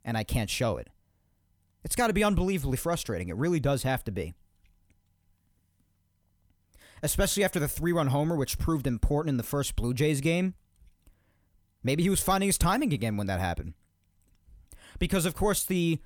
and I can't show it. It's gotta be unbelievably frustrating, it really does have to be. Especially after the three run homer, which proved important in the first Blue Jays game. Maybe he was finding his timing again when that happened. Because of course the,